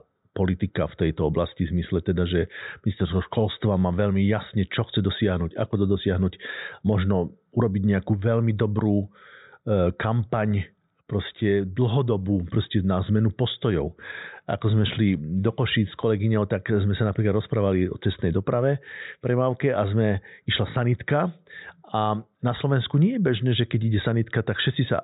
politika v tejto oblasti, v zmysle teda, že ministerstvo školstva má veľmi jasne, čo chce dosiahnuť, ako to dosiahnuť, možno urobiť nejakú veľmi dobrú kampaň proste dlhodobú proste na zmenu postojov. Ako sme šli do Košíc s kolegyňou, tak sme sa napríklad rozprávali o cestnej doprave v premávke a sme, išla sanitka a na Slovensku nie je bežné, že keď ide sanitka, tak všetci sa